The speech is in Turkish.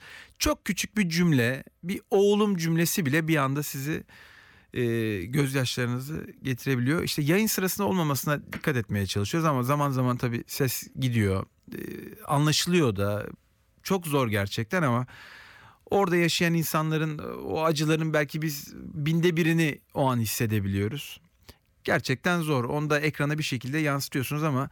çok küçük bir cümle bir oğlum cümlesi bile bir anda sizi e, gözyaşlarınızı getirebiliyor. İşte yayın sırasında olmamasına dikkat etmeye çalışıyoruz ama zaman zaman tabii ses gidiyor anlaşılıyor da çok zor gerçekten ama orada yaşayan insanların o acıların belki biz binde birini o an hissedebiliyoruz gerçekten zor. Onu da ekrana bir şekilde yansıtıyorsunuz ama